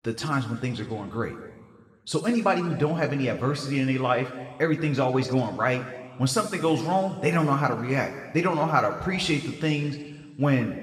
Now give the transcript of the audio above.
the times when things are going great. So anybody who don't have any adversity in their life, everything's always going right, when something goes wrong, they don't know how to react. they don't know how to appreciate the things when